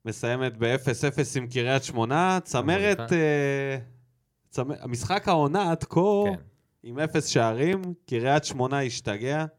מסיימת ב-0-0 עם קריית שמונה. צמרת, משחק העונה עד כה. עם אפס שערים, קריית שמונה השתגע, אה,